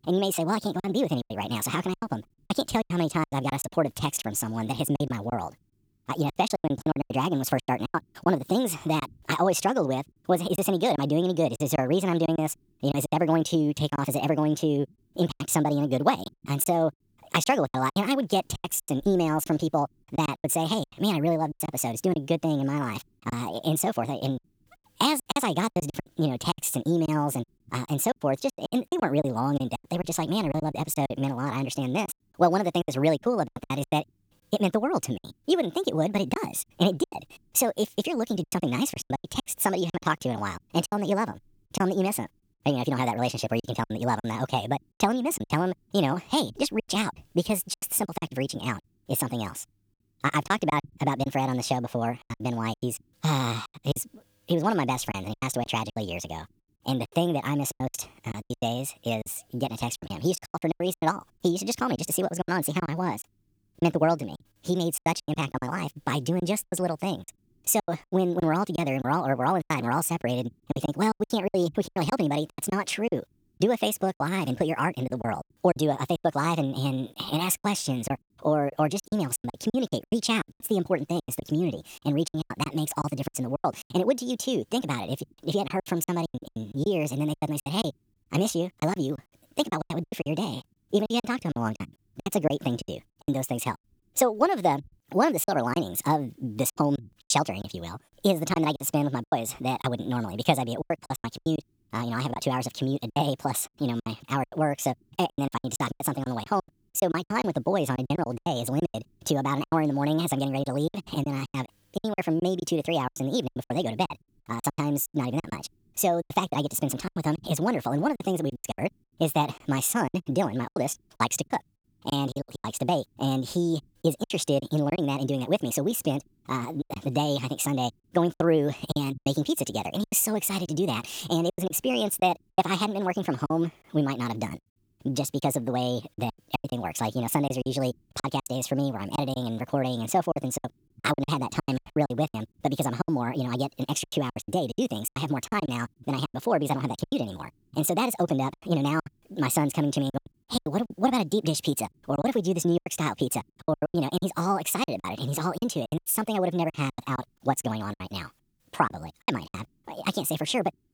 And you may say, well, I can't go out and be with anybody right now. So, how can I help them? I can't tell you how many times I've got a supportive text from someone that has made my world. I, you know, especially when Plain Ordinary Dragon was first starting out, one of the things that I always struggled with was hey, is this any good? Am I doing any good? Is, is there a reason I'm doing this? You know, is this ever going to take off? Is it ever going to impact somebody in a good way? And so I struggle with that a lot. And I would get texts and emails from people. That would say, "Hey, man, I really love this episode. It's doing a good thing in my life, uh, and so forth." And as as I got those different, you know, texts and emails and uh, and so forth, just and they weren't really long and in depth. They were just like, "Man, I really love the episode. It meant a lot. I understand this." Well, one of the things that's really cool about that is that it meant the world to me. You wouldn't think it would, but it does, and it did. So if, if you're looking to do something nice for somebody, text somebody you haven't talked to in a while and tell them that you love them. Tell them that you miss them. You know, if you don't have that relationship where you can tell them that you love them, that, okay, but tell them you miss them. Tell them, you know, hey, just reach out because just the simple fact of reaching out is something else. I, I've talked about, about Ben Fred on the show before, uh, Ben White. He's, uh, he's He was one of my best friends and he passed away tragically years ago. And the thing that I miss most uh, these days is getting a text from him. He used to call for no reason at all. He used to just call me just to see what was going on, and see how I was. It meant the world to me. He made such an impact on my life by doing just those little things. So when, when we're all together and we're all, or we're all inside and we're all separated and we think, well, we can't really, we can't really help anybody. That's not true. Do a Facebook live and put your art into the world. Or do a, a Facebook live and, and and ask questions, or or or just email somebody, communicate, reach out. That's the important thing: is the community and reaching out. That makes all the difference in the world, and it would to you too. Think about it: if if you hadn't heard from somebody in, in years, and then they suddenly said, "Hey, I miss you. I love you." Think about what that would do for your day, even if you hadn't talked to them in a long time. That's a great thing to do, and those things help. So one of the one of the silver linings of this home sheltering, if you will, is the time that I get to spend with my boys that I wouldn't normally, because I'd be at work plus my commute. Uh, you know, I have about two hours of commute a day plus you know my hours at work. So, and then if I need to stop and get something on the way home, so my time with the boys on a general day is limited to about an hour in the morning as I'm getting ready to leave, and then I have anywhere from maybe two to three hours in the evening before they go to bed. Uh, sometimes not even that much. So the fact that I get to spend some time with them is wonderful. And one of the things that we've discovered is that my son Dylan, my oldest, likes to cook, and he he likes to bake, and he is interested in learning that and doing that with me. So we spent uh, the day, I think Sunday, going through and making pizza together, and he was so excited to do that. And it was an experience that if I hadn't been working from home we might not have done just because of the way that everything works like you know Sundays are usually podcast days for me where i'm editing and recording and so forth and so i wouldn't have had that time really with him but because i'm home more you know i get an extra 2 hours a day to do things so i have more time now than i had before because i don't have that commute anymore and so that has opened up you know now my son's coming to me and going hey what what about a deep dish pizza or what if we do this new york style pizza or, you know, and he's all excited about it and he's all into it. And that's something I would have never had without what's going on right now. Probably. I might have. I can't say for sure. But